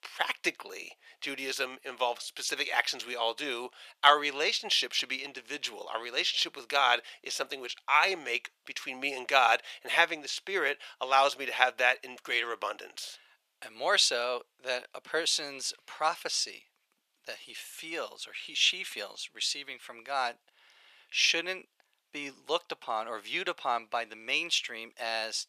practically Judaism involves specific actions we all do, our relationship should be individual. Our relationship with God is something which I make between me and God, and having the Spirit allows me to have that in greater abundance. And more so that a person's prophecy that he feels or he she feels receiving from God shouldn't be looked upon or viewed upon by the mainstream as